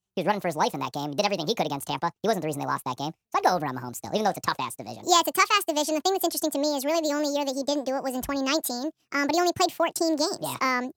He was running for his life in that game. He did everything he could against Tampa. He wasn't the reason they lost that game. So I'd go over on Mahomes still, even though it's a tough ass division. Yeah, it's a tough ass division. The thing that's interesting to me is really the only year that he didn't do it was in 2019. Um, but he only played 14 games. Yeah. Um,